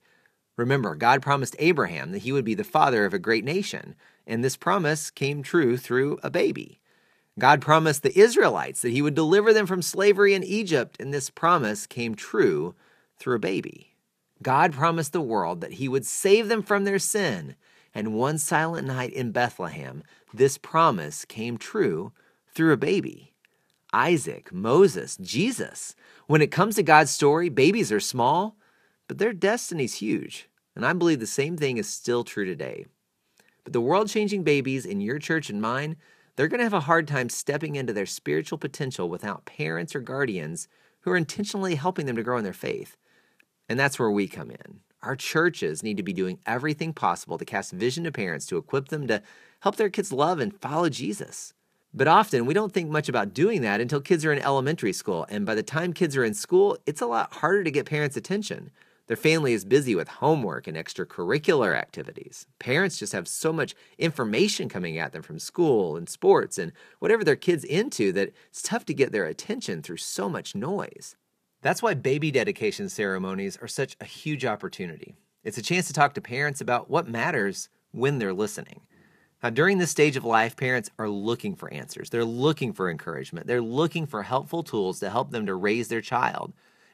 Remember, God promised Abraham that he would be the father of a great nation, and this promise came true through a baby. God promised the Israelites that he would deliver them from slavery in Egypt, and this promise came true through a baby. God promised the world that he would save them from their sin, and one silent night in Bethlehem, this promise came true through a baby. Isaac, Moses, Jesus. When it comes to God's story, babies are small, but their destiny is huge. And I believe the same thing is still true today. But the world-changing babies in your church and mine, they're gonna have a hard time stepping into their spiritual potential without parents or guardians who are intentionally helping them to grow in their faith. And that's where we come in. Our churches need to be doing everything possible to cast vision to parents, to equip them to help their kids love and follow Jesus. But often, we don't think much about doing that until kids are in elementary school. And by the time kids are in school, it's a lot harder to get parents' attention. Their family is busy with homework and extracurricular activities. Parents just have so much information coming at them from school and sports and whatever their kid's into that it's tough to get their attention through so much noise. That's why baby dedication ceremonies are such a huge opportunity. It's a chance to talk to parents about what matters when they're listening. Now, during this stage of life, parents are looking for answers. They're looking for encouragement. They're looking for helpful tools to help them to raise their child.